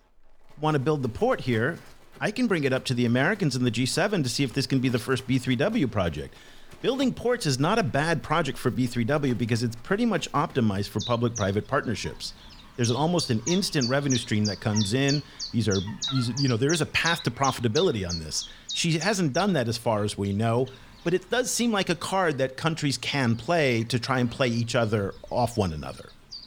want to build the port here, i can bring it up to the americans in the g7 to see if this can be the first b3w project. Building ports is not a bad project for B3W because it's pretty much optimized for public private partnerships. There's an almost an instant revenue stream that comes in. These are these, you know there is a path to profitability on this. She hasn't done that as far as we know, but it does seem like a card that countries can play to try and play each other off one another.